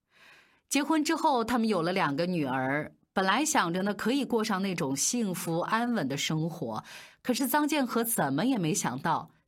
。结婚之后，他们有了两个女儿，本来想着呢，可以过上那种幸福安稳的生活，可是张建和怎么也没想到。